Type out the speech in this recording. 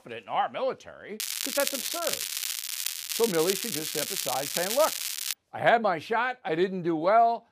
in our military, because that's absurd. So, Milley should just step aside saying, look, I had my shot. I didn't do well.